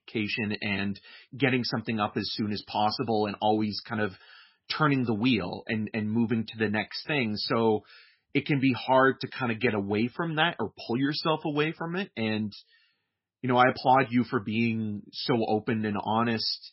and getting something up as soon as possible and always kind of turning the wheel and, and moving to the next thing. So it can be hard to kind of get away from that or pull yourself away from it. And, you know, I applaud you for being so open and honest,